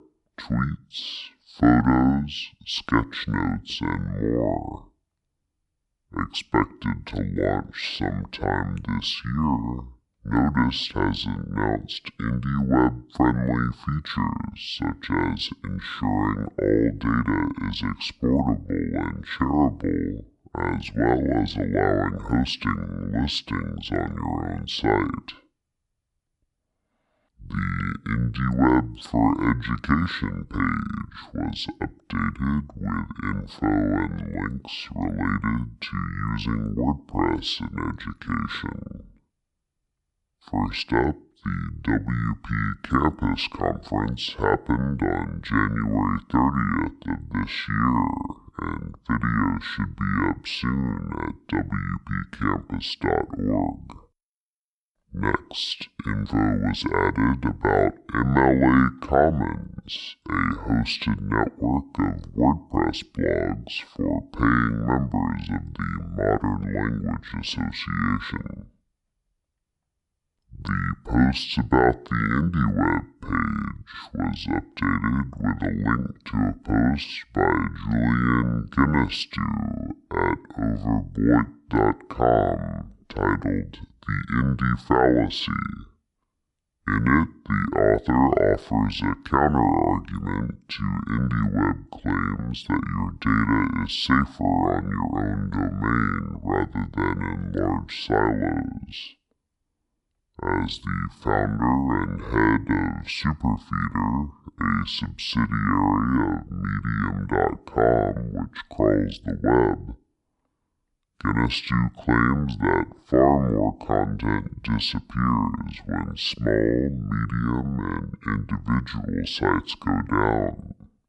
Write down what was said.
tweets, photos, sketchnotes, and more. Expected to launch sometime this year, Noticed has announced IndieWeb friendly features such as ensuring all data is exportable and shareable, as well as allowing hosting listings on your own site. The IndieWeb for Education page was updated with info and links related to using WordPress in education. First up, the WP Campus conference happened on January 30th of this year, and videos should be up soon at wpcampus.org. Next, info was added about MLA Commons, a hosted network of WordPress blogs for paying members of the Modern Language Association. The posts about the IndieWeb page was updated with a link to a post by Julian Guinestu at overboit.com titled "The Indie Fallacy." In it, the author offers a counterargument to IndieWeb claims that your data is safer on your own domain rather than in large silos as the founder and head of superfeeder a subsidiary of medium.com which crawls the web gennestu claims that far more content disappears when small medium and individual sites go down